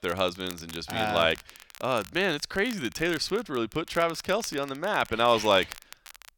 their husbands and just being uh, like oh, man it's crazy that taylor swift really put travis kelsey on the map and i was like